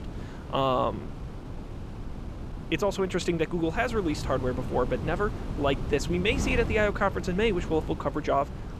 Um it's also interesting that Google has released hardware before, but never like this. We may see it at the I.O. conference in May, which we'll have full coverage of